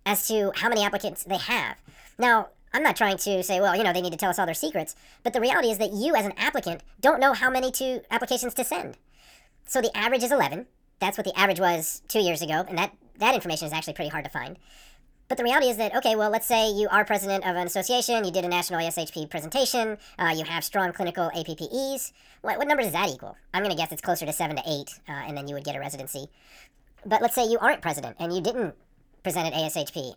as to how many applicants they have now i'm not trying to say well you know they need to tell us all their secrets but the reality is that you as an applicant don't know how many to applications to send so the average is 11 that's what the average was two years ago and that that information is actually pretty hard to find. But the reality is that, okay, well, let's say you are president of an association, you did a national ASHP presentation, uh, you have strong clinical APPEs. What, what number does that equal? I'm going to guess it's closer to seven to eight, uh, and then you would get a residency. But let's say you aren't president and you didn't. Presented ASHP,